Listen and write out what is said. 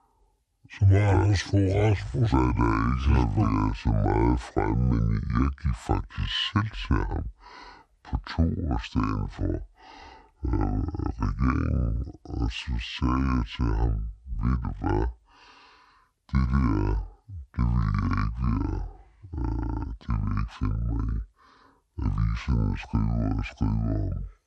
Som Hva- Anders Fogh Rasmussen. Hvad der ikke har været så meget fremme, men jeg gik faktisk selv til ham på to for øh, regeringen, og så sagde jeg til ham, ved du hvad, det der, det vil jeg ikke, være, øh, det vil jeg ikke finde mig i. Aviserne skriver og jeg skriver om